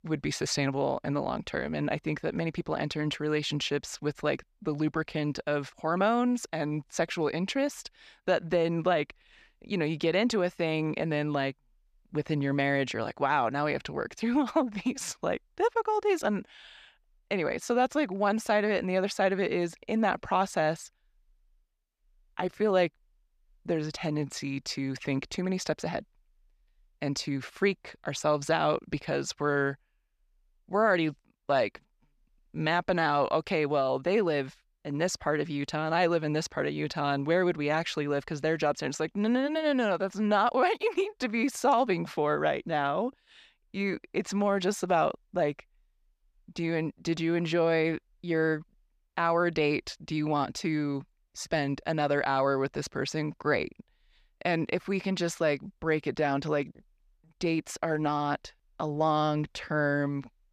would be sustainable in the long term. And I think that many people enter into relationships with like the lubricant of hormones and sexual interest that then, like, you know, you get into a thing and then, like, within your marriage, you're like, wow, now we have to work through all these like difficulties. And anyway, so that's like one side of it. And the other side of it is in that process, I feel like there's a tendency to think too many steps ahead and to freak ourselves out because we're. We're already like mapping out. Okay, well, they live in this part of Utah, and I live in this part of Utah. And where would we actually live? Because their jobs are like no, no, no, no, no, no. That's not what you need to be solving for right now. You, it's more just about like, do and you, did you enjoy your hour date? Do you want to spend another hour with this person? Great. And if we can just like break it down to like, dates are not a long term